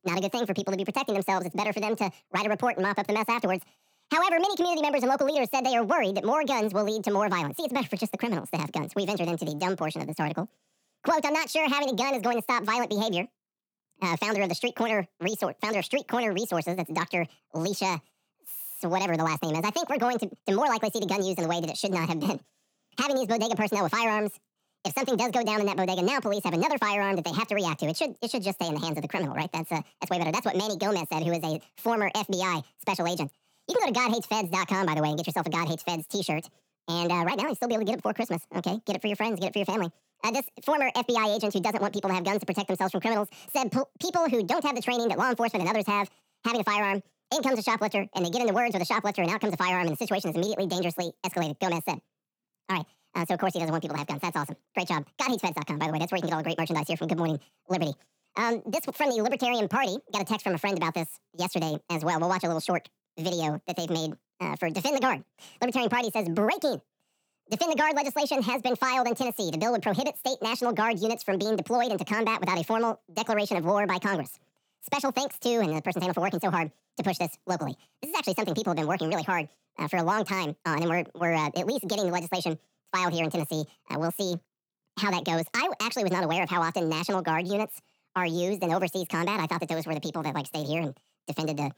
Not a good thing for people to be protecting themselves. It's better for them to write a report and mop up the mess afterwards. However, many community members and local leaders said they are worried that more guns will lead to more violence. See, it's better for just the criminals to have guns. We've entered into the dumb portion of this article. Quote, I'm not sure having a gun is going to stop violent behavior. Uh, founder of the Street Corner. Resource, founder of Street Corner Resources. That's Dr. Leisha, whatever the last name is. I think we're going to to more likely see the gun used in the way that it should not have been. Having these bodega personnel with firearms, if something does go down in that bodega, now police have another firearm that they have to react to. It should it should just stay in the hands of the criminal, right? That's a uh, that's way better. That's what Manny Gomez said, who is a former FBI special agent. You can go to godhatesfeds.com, by the way, and get yourself a God Hates Feds t shirt. And uh, right now, you'll still be able to get it before Christmas. Okay. Get it for your friends. Get it for your family. Uh, this former FBI agent who doesn't want people to have guns to protect themselves from criminals said people who don't have the training that law enforcement and others have, having a firearm. In comes a shoplifter, and they get into words with a shoplifter, and out comes a firearm, and the situation is immediately dangerously escalated. Gomez said. All right. Uh, so, of course, he doesn't want people to have guns. That's awesome. Great job. GodHatesFeds.com, by the way. That's where you can get all the great merchandise here from Good Morning Liberty. Um, this from the Libertarian Party got a text from a friend about this yesterday as well. We'll watch a little short video that they've made uh, for Defend the Guard. Libertarian Party says breaking. Defend the Guard legislation has been filed in Tennessee. The bill would prohibit state national guard units from being deployed into combat without a formal declaration of war by Congress. Special thanks to and the person's handle for working so hard to push this locally. This is actually something people have been working really hard uh, for a long time on, and we're we're uh, at least getting the legislation filed here in Tennessee. Uh, we'll see how that goes. i actually was not aware of how often national guard units are used in overseas combat. i thought that those were the people that like stayed here and defended the